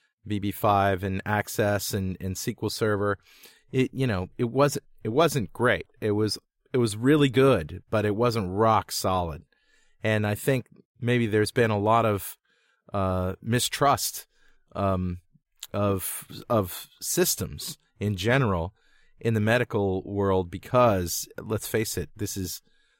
BB five and Access and, and SQL Server. It you know, it wasn't it wasn't great. It was it was really good, but it wasn't rock solid. And I think maybe there's been a lot of uh, mistrust um, of of systems in general in the medical world because let's face it, this is